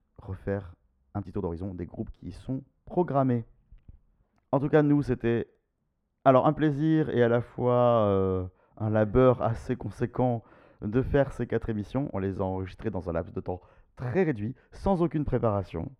refaire un petit tour d'horizon des groupes qui y sont programmés. En tout cas, nous c'était alors un plaisir et à la fois euh... Un labeur assez conséquent de faire ces quatre émissions. On les a enregistrées dans un laps de temps très réduit, sans aucune préparation.